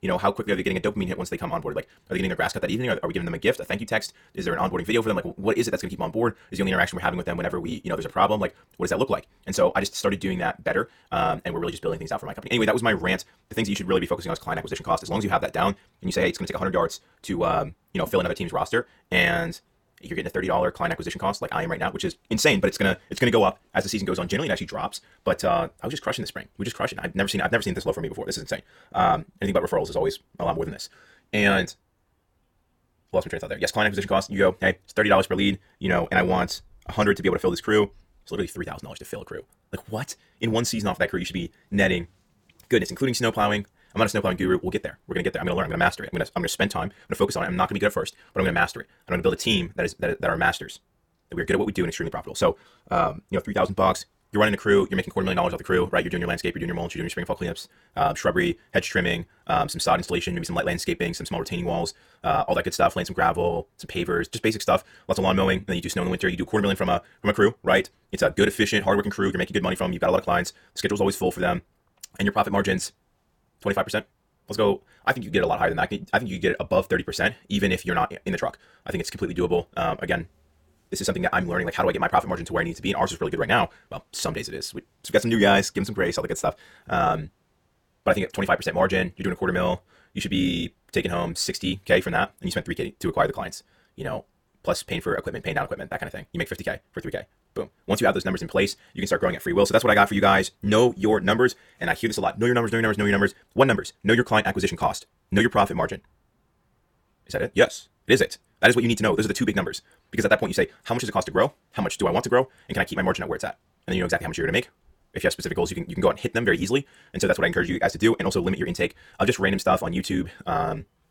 You know, how quickly are they getting a dopamine hit once they come onboarded? Like, are they getting their grass cut that evening? Are are we giving them a gift, a thank you text? Is there an onboarding video for them? Like, what is it that's going to keep them on board? Is the only interaction we're having with them whenever we you know there's a problem like. What does that look like? And so I just started doing that better, um, and we're really just building things out for my company. Anyway, that was my rant. The things that you should really be focusing on is client acquisition cost. As long as you have that down, and you say, hey, it's going to take hundred yards to um, you know fill another team's roster, and you're getting a thirty dollar client acquisition cost, like I am right now, which is insane. But it's gonna it's gonna go up as the season goes on. Generally, it actually drops. But uh, I was just crushing this spring. We are just crushing. I've never seen. I've never seen it this low for me before. This is insane. Um, anything but referrals is always a lot more than this. And I lost my train of thought there. Yes, client acquisition cost. You go, hey, it's thirty dollars per lead. You know, and I want a hundred to be able to fill this crew. It's literally three thousand dollars to fill a crew. Like what? In one season off of that crew, you should be netting goodness, including snow plowing. I'm not a snowplowing guru. We'll get there. We're gonna get there. I'm gonna learn. I'm gonna master it. I'm gonna I'm gonna spend time. I'm gonna focus on it. I'm not gonna be good at first, but I'm gonna master it. And I'm gonna build a team that is that is, that are masters, that we are good at what we do and extremely profitable. So, um, you know, three thousand bucks. You're running a crew. You're making quarter million dollars off the crew, right? You're doing your landscape. You're doing your mulch. You're doing your spring and fall cleanups, um, shrubbery, hedge trimming, um, some sod installation, maybe some light landscaping, some small retaining walls. All that good stuff, laying some gravel, some pavers, just basic stuff. Lots of lawn mowing, and then you do snow in the winter. You do a quarter million from a from a crew, right? It's a good, efficient, hardworking crew. You're making good money from. You've got a lot of clients. The schedule is always full for them, and your profit margins. Twenty five percent. Let's go. I think you get it a lot higher than that. I think you get it above thirty percent, even if you're not in the truck. I think it's completely doable. Um, Again. This is something that I'm learning. Like, how do I get my profit margin to where I need it to be? And ours is really good right now. Well, some days it is. We, so we've got some new guys, give them some grace, all the good stuff. Um, but I think at twenty five percent margin, you're doing a quarter mil, you should be taking home sixty K from that. And you spent three K to acquire the clients, you know, plus paying for equipment, paying down equipment, that kind of thing. You make fifty K for three K. Boom once you have those numbers in place you can start growing at free will so that's what i got for you guys know your numbers and i hear this a lot know your numbers know your numbers know your numbers one numbers know your client acquisition cost know your profit margin is that it yes it is it that is what you need to know those are the two big numbers because at that point you say how much does it cost to grow how much do i want to grow and can i keep my margin at where it's at and then you know exactly how much you're going to make if you have specific goals, you can you can go out and hit them very easily, and so that's what I encourage you guys to do. And also limit your intake of just random stuff on YouTube, um,